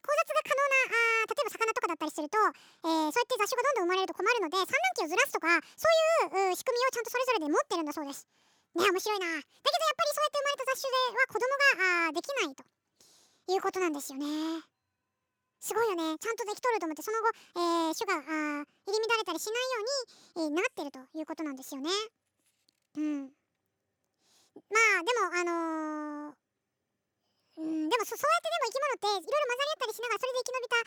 考察が可能なあ例えば魚とかだったりすると、えー、そうやって雑種がどんどん生まれると困るので産卵期をずらすとかそういう,う仕組みをちゃんとそれぞれで持ってるんだそうです。ね面白いな。だけどやっぱりそうやって生まれた雑種では子供があできないということなんですよね。すごいよね。ちゃんとできとると思って、その後、えー、種がー入り乱れたりしないように、えー、なってるということなんですよね。うん。まあ、でも、あのー、んでもそ,そうやってでも生き物っていろいろ混ざり合ったりしながらそれで生き延びた